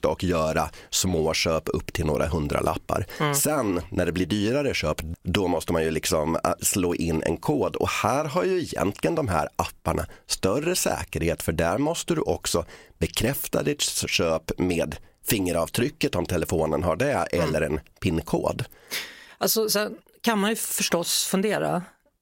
och göra små köp upp till några hundralappar. Mm. Sen när det blir dyrare köp, då måste man ju liksom slå in en kod. Och här har ju egentligen de här apparna större säkerhet, för där måste du också bekräfta ditt köp med fingeravtrycket om telefonen har det, mm. eller en pinkod. Alltså, sen kan man ju förstås fundera.